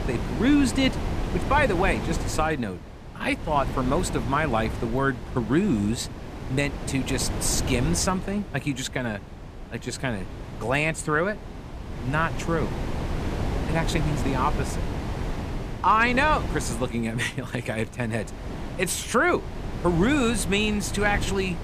they perused it which by the way just a side note i thought for most of my life the word peruse meant to just skim something like you just kind of like just kind of glance through it not true it actually means the opposite i know chris is looking at me like i have ten heads it's true peruse means to actually